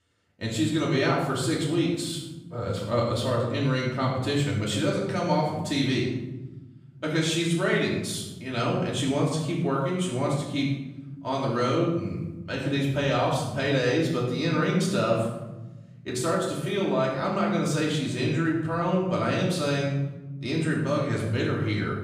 and she's gonna be out for six weeks uh, as, uh, as far as in-ring competition but she doesn't come off of tv because she's ratings, you know, and she wants to keep working, she wants to keep on the road and making these payoffs and paydays. But the in-ring stuff, it starts to feel like I'm not going to say she's injury-prone, but I am saying the injury bug has bit her here,